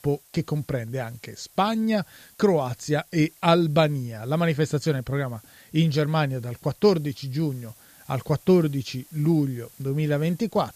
che comprende anche Spagna, Croazia e Albania. La manifestazione è in programma in Germania dal 14 giugno al 14 luglio